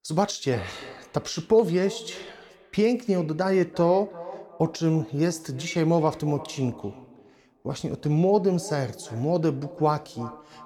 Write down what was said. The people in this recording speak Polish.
Zobaczcie, ta przypowieść pięknie oddaje to, o czym jest dzisiaj mowa w tym odcinku? Właśnie o tym młodym sercu, młode Bukłaki,